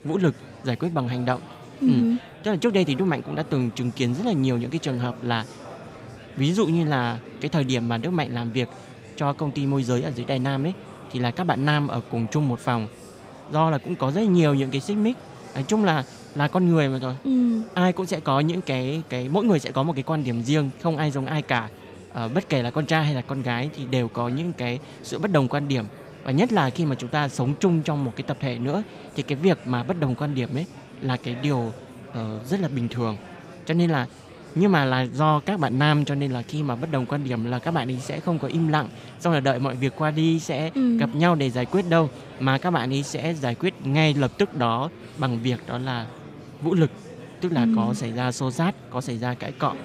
vũ lực, giải quyết bằng hành động. Ừ. Ừ. Tức là trước đây thì Đức mạnh cũng đã từng chứng kiến rất là nhiều những cái trường hợp là ví dụ như là cái thời điểm mà đức mạnh làm việc cho công ty môi giới ở dưới đài nam ấy thì là các bạn nam ở cùng chung một phòng do là cũng có rất nhiều những cái xích mích nói chung là là con người mà thôi. ừ. ai cũng sẽ có những cái cái mỗi người sẽ có một cái quan điểm riêng không ai giống ai cả ờ, bất kể là con trai hay là con gái thì đều có những cái sự bất đồng quan điểm và nhất là khi mà chúng ta sống chung trong một cái tập thể nữa thì cái việc mà bất đồng quan điểm ấy là cái điều uh, rất là bình thường cho nên là nhưng mà là do các bạn nam cho nên là khi mà bất đồng quan điểm là các bạn ấy sẽ không có im lặng xong là đợi mọi việc qua đi sẽ ừ. gặp nhau để giải quyết đâu mà các bạn ấy sẽ giải quyết ngay lập tức đó bằng việc đó là vũ lực tức là ừ. có xảy ra xô xát có xảy ra cãi cọ ừ.